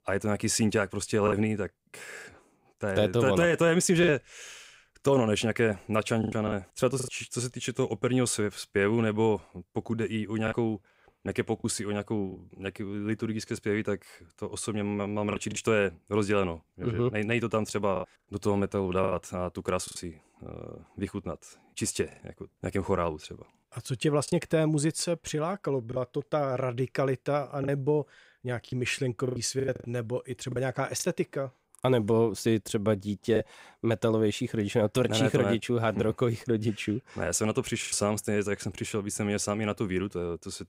a je to nějaký synťák prostě levný, tak ta je, to je, to to myslím, že to ono, než nějaké načančané. Třeba to, co se týče toho operního svěv, zpěvu, nebo pokud jde i o nějakou, nějaké pokusy o nějakou, nějaké liturgické zpěvy, tak to osobně mám radši, když to je rozděleno. Uh-huh. Nejde nej to tam třeba do toho metalu dávat a tu krásu si uh, vychutnat. Čistě, jako nějakém chorálu třeba. A co tě vlastně k té muzice přilákalo? Byla to ta radikalita, anebo nějaký myšlenkový svět, nebo i třeba nějaká estetika? a nebo si třeba dítě metalovějších rodičů, no torčích to ne... rodičů, hardrockových rodičů. Ne, já jsem na to přišel sám, stejně tak jsem přišel, víceméně sám i na tu víru, to